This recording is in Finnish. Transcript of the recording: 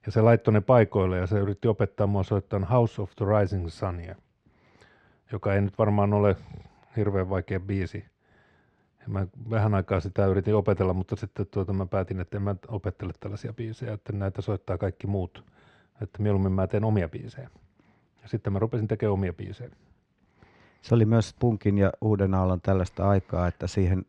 Ja se laittoi ne paikoille ja se yritti opettaa mua soittamaan House of the Rising Sunia, joka ei nyt varmaan ole hirveän vaikea biisi. Ja mä vähän aikaa sitä yritin opetella, mutta sitten tuota mä päätin, että en mä opettele tällaisia biisejä, että näitä soittaa kaikki muut, että mieluummin mä teen omia biisejä. Ja sitten mä rupesin tekemään omia biisejä. Se oli myös Punkin ja Uuden Aallon tällaista aikaa, että siihen